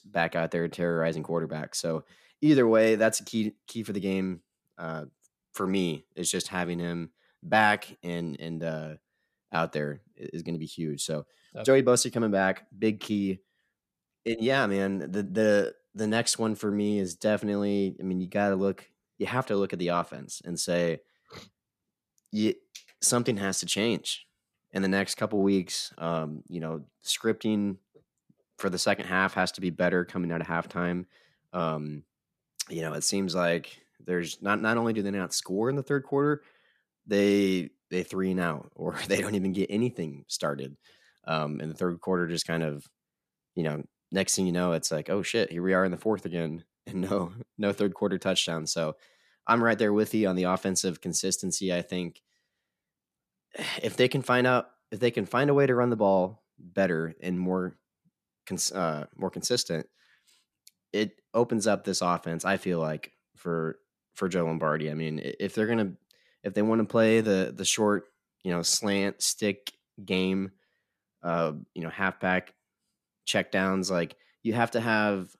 back out there terrorizing quarterbacks. So either way, that's a key key for the game. Uh for me, it's just having him back and, and uh, out there is going to be huge. So definitely. Joey Bosa coming back, big key, and yeah, man the the the next one for me is definitely. I mean, you got to look, you have to look at the offense and say, you, something has to change in the next couple of weeks. Um, you know, scripting for the second half has to be better coming out of halftime. Um, you know, it seems like. There's not, not only do they not score in the third quarter, they they three and out or they don't even get anything started, um, in the third quarter just kind of, you know, next thing you know it's like oh shit, here we are in the fourth again and no no third quarter touchdown. So I'm right there with you on the offensive consistency. I think if they can find out if they can find a way to run the ball better and more, cons- uh, more consistent, it opens up this offense. I feel like for. For Joe Lombardi, I mean, if they're gonna, if they want to play the the short, you know, slant stick game, uh, you know, halfback checkdowns, like you have to have